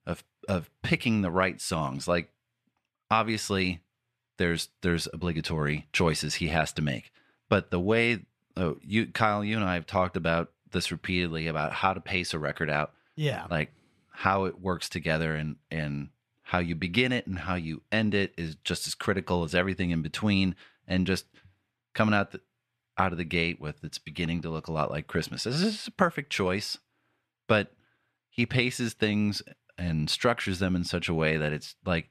of, of picking the right songs. Like obviously there's, there's obligatory choices he has to make, but the way oh, you, Kyle, you and I have talked about this repeatedly about how to pace a record out. Yeah. Like how it works together and, and how you begin it and how you end it is just as critical as everything in between. And just coming out the, out of the gate with it's beginning to look a lot like Christmas. This is a perfect choice, but he paces things and structures them in such a way that it's like